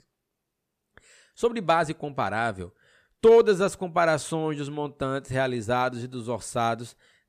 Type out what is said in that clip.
Sobre base comparável, todas as comparações dos montantes realizados e dos orçados.